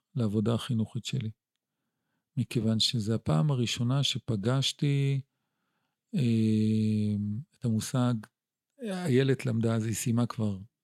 לעבודה החינוכית שלי. מכיוון שזו הפעם הראשונה שפגשתי את המושג, איילת למדה אז היא סיימה כבר